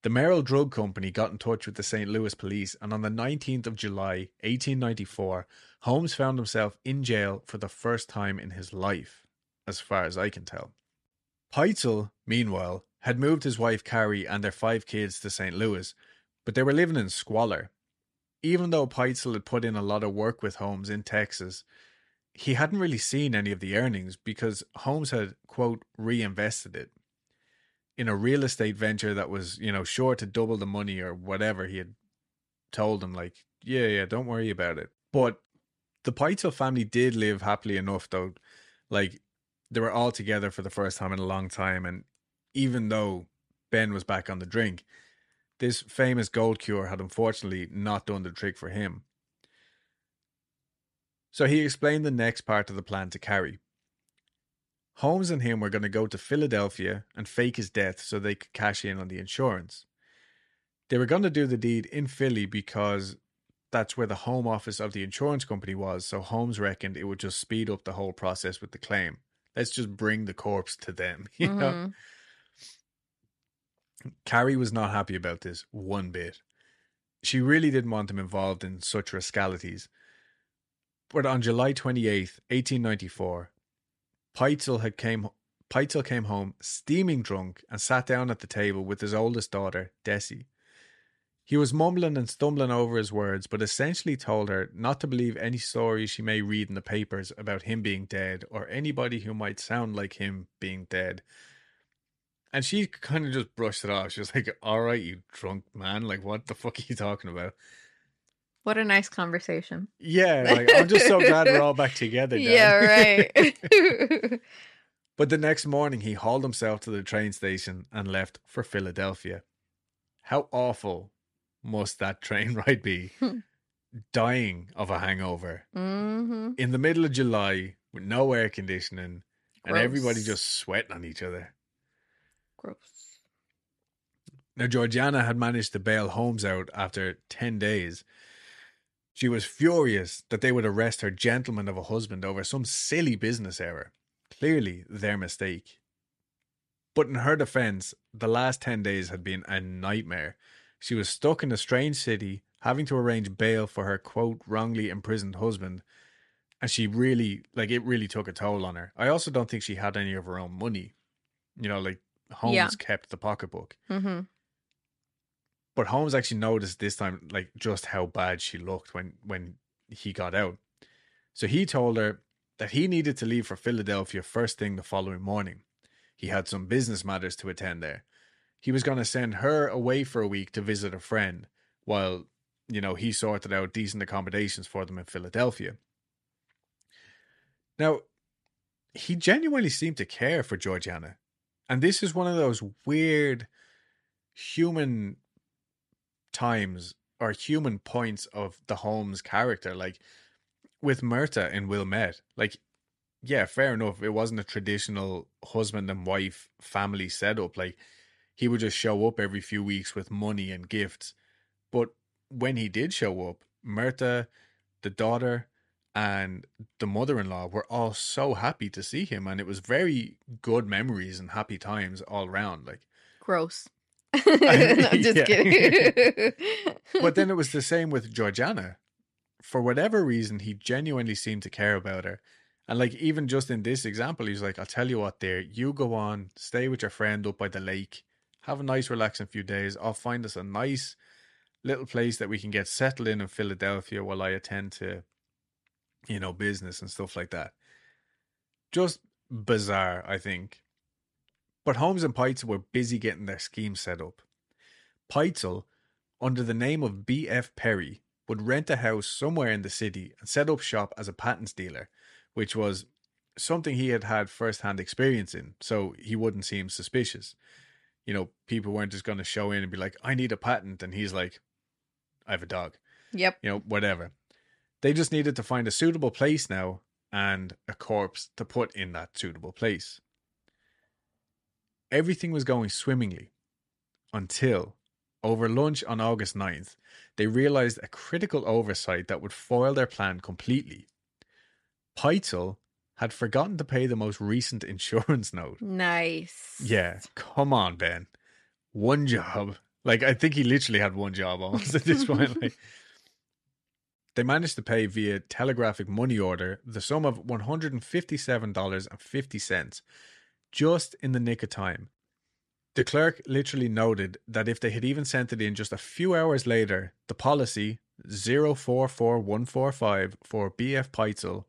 The Merrill Drug Company got in touch with the St. Louis police and on the nineteenth of july eighteen ninety four, Holmes found himself in jail for the first time in his life, as far as I can tell. Peitzel, meanwhile, had moved his wife Carrie and their five kids to St. Louis, but they were living in squalor. Even though Peitzel had put in a lot of work with Holmes in Texas, he hadn't really seen any of the earnings because Holmes had, quote, reinvested it in a real estate venture that was, you know, sure to double the money or whatever he had told him, like, yeah, yeah, don't worry about it. But the Peitzel family did live happily enough, though. Like they were all together for the first time in a long time. And even though Ben was back on the drink, this famous gold cure had unfortunately not done the trick for him, so he explained the next part of the plan to carry. Holmes and him were going to go to Philadelphia and fake his death, so they could cash in on the insurance. They were going to do the deed in Philly because that's where the home office of the insurance company was. So Holmes reckoned it would just speed up the whole process with the claim. Let's just bring the corpse to them, you mm-hmm. know. Carrie was not happy about this one bit. She really didn't want him involved in such rascalities. But on July twenty eighth, eighteen ninety four, Peitzel had came. Peitzel came home steaming drunk and sat down at the table with his oldest daughter Dessie. He was mumbling and stumbling over his words, but essentially told her not to believe any stories she may read in the papers about him being dead or anybody who might sound like him being dead. And she kind of just brushed it off. She was like, All right, you drunk man. Like, what the fuck are you talking about? What a nice conversation. Yeah. Like, I'm just so glad we're all back together. Dad. Yeah, right. but the next morning, he hauled himself to the train station and left for Philadelphia. How awful must that train ride be? Dying of a hangover mm-hmm. in the middle of July with no air conditioning Gross. and everybody just sweating on each other. Gross. Now Georgiana had managed to bail Holmes out after ten days. She was furious that they would arrest her gentleman of a husband over some silly business error. Clearly their mistake. But in her defense, the last ten days had been a nightmare. She was stuck in a strange city, having to arrange bail for her quote, wrongly imprisoned husband, and she really like it really took a toll on her. I also don't think she had any of her own money. You know, like Holmes yeah. kept the pocketbook, mm-hmm. but Holmes actually noticed this time, like just how bad she looked when when he got out. So he told her that he needed to leave for Philadelphia first thing the following morning. He had some business matters to attend there. He was going to send her away for a week to visit a friend while you know he sorted out decent accommodations for them in Philadelphia. Now he genuinely seemed to care for Georgiana. And this is one of those weird human times or human points of the Holmes character. Like with Myrta and Will Met, like, yeah, fair enough. It wasn't a traditional husband and wife family setup. Like, he would just show up every few weeks with money and gifts. But when he did show up, Myrta, the daughter, and the mother in law were all so happy to see him. And it was very good memories and happy times all around. Like, gross. And, no, I'm just yeah. kidding. but then it was the same with Georgiana. For whatever reason, he genuinely seemed to care about her. And like, even just in this example, he's like, I'll tell you what, there, you go on, stay with your friend up by the lake, have a nice, relaxing few days. I'll find us a nice little place that we can get settled in in Philadelphia while I attend to. You know, business and stuff like that. Just bizarre, I think. But Holmes and Peitzel were busy getting their scheme set up. Peitzel, under the name of B.F. Perry, would rent a house somewhere in the city and set up shop as a patents dealer, which was something he had had first hand experience in. So he wouldn't seem suspicious. You know, people weren't just going to show in and be like, I need a patent. And he's like, I have a dog. Yep. You know, whatever. They just needed to find a suitable place now and a corpse to put in that suitable place. Everything was going swimmingly until, over lunch on August 9th, they realised a critical oversight that would foil their plan completely. Peitel had forgotten to pay the most recent insurance note. Nice. Yeah, come on, Ben. One job. Like, I think he literally had one job almost at this point, like... They managed to pay via telegraphic money order the sum of $157.50 just in the nick of time. The clerk literally noted that if they had even sent it in just a few hours later, the policy 044145 for BF Peitzel